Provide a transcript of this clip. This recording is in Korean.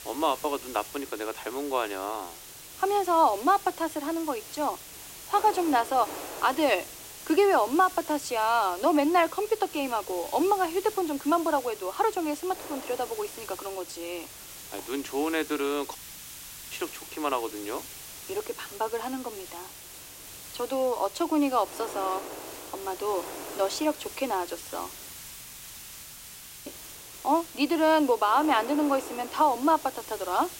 엄마 아빠가 눈 나쁘니까 내가 닮은 거 아니야. 하면서 엄마 아빠 탓을 하는 거 있죠? 화가 좀 나서, 아들, 그게 왜 엄마 아빠 탓이야? 너 맨날 컴퓨터 게임하고, 엄마가 휴대폰 좀 그만 보라고 해도, 하루 종일 스마트폰 들여다보고 있으니까 그런 거지. 아, 어. 눈 좋은 애들은 컴퓨터 시력 좋기만 하거든요? 이렇게 반박을 하는 겁니다. 저도 어처구니가 없어서, 엄마도 너 시력 좋게 나아졌어. 어? 니들은 뭐 마음에 안 드는 거 있으면 다 엄마 아빠 탓하더라?